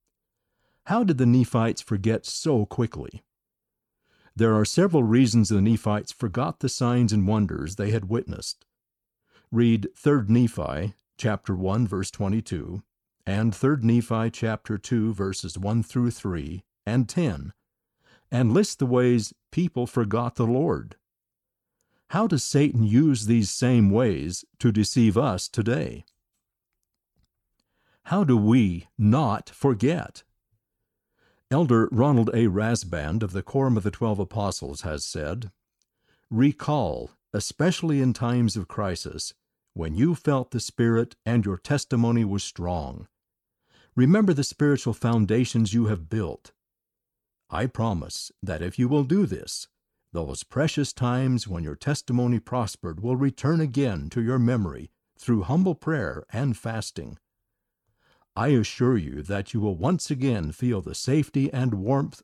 How did the Nephites forget so quickly? There are several reasons the Nephites forgot the signs and wonders they had witnessed. Read Third Nephi, chapter one verse 22, and Third Nephi chapter two verses one through three and 10, and list the ways people forgot the Lord. How does Satan use these same ways to deceive us today? How do we not forget? Elder Ronald A. Rasband of the Quorum of the Twelve Apostles has said Recall, especially in times of crisis, when you felt the Spirit and your testimony was strong. Remember the spiritual foundations you have built. I promise that if you will do this, those precious times when your testimony prospered will return again to your memory through humble prayer and fasting. I assure you that you will once again feel the safety and warmth